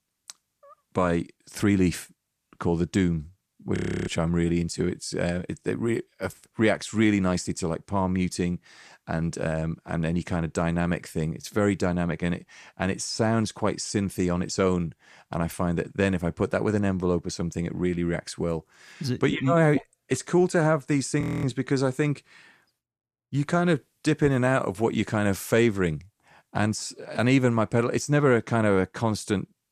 by Three Leaf called The Doom, which I'm really into. It's uh, It, it re- reacts really nicely to like palm muting. And um, and any kind of dynamic thing, it's very dynamic and it, and it sounds quite synthy on its own, and I find that then, if I put that with an envelope or something, it really reacts well. It- but you know how it's cool to have these things because I think you kind of dip in and out of what you're kind of favoring. And, and even my pedal it's never a kind of a constant